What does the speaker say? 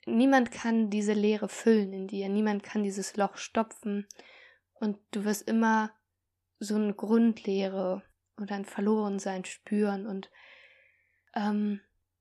niemand kann diese Leere füllen in dir, niemand kann dieses Loch stopfen und du wirst immer so eine Grundleere und ein Verlorensein spüren und ähm,